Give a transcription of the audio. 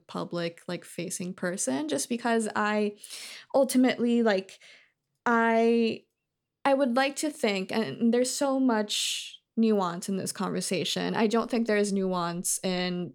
public like facing person just because i ultimately like i i would like to think and there's so much Nuance in this conversation. I don't think there is nuance in